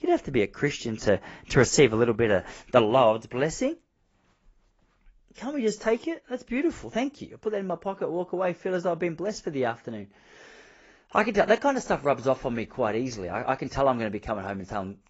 do have to be a christian to to receive a little bit of the lord's blessing Can't we just take it that's beautiful thank you I put that in my pocket walk away feel as though I've been blessed for the afternoon I can tell, that kind of stuff rubs off on me quite easily I, I can tell I'm going to be coming home and tell,